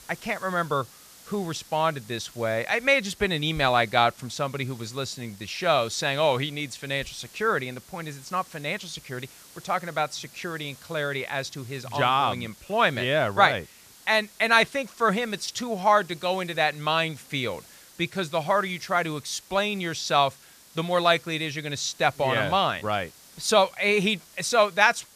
i can't remember Who responded this way? It may have just been an email I got from somebody who was listening to the show saying, Oh, he needs financial security. And the point is, it's not financial security. We're talking about security and clarity as to his ongoing employment. Yeah, right. right. And and I think for him, it's too hard to go into that minefield because the harder you try to explain yourself, the more likely it is you're gonna step on a mine. Right. So uh, he so that's